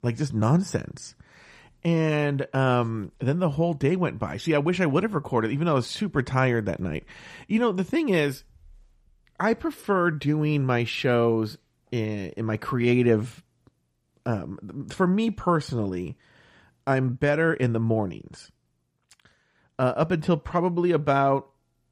like just nonsense. And, um, then the whole day went by. See, I wish I would have recorded, even though I was super tired that night. You know, the thing is, I prefer doing my shows in, in my creative, um, for me personally, I'm better in the mornings, uh, up until probably about